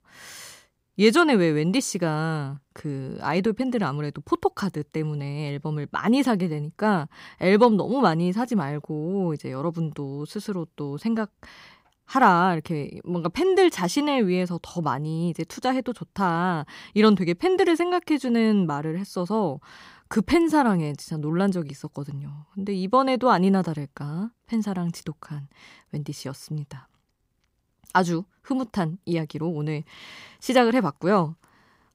예전에 왜 웬디 씨가 그 아이돌 팬들은 아무래도 포토카드 때문에 앨범을 많이 사게 되니까 앨범 너무 많이 사지 말고 이제 여러분도 스스로 또 생각하라. 이렇게 뭔가 팬들 자신을 위해서 더 많이 이제 투자해도 좋다. 이런 되게 팬들을 생각해주는 말을 했어서 그 팬사랑에 진짜 놀란 적이 있었거든요. 근데 이번에도 아니나 다를까. 팬사랑 지독한 웬디 씨였습니다. 아주 흐뭇한 이야기로 오늘 시작을 해봤고요.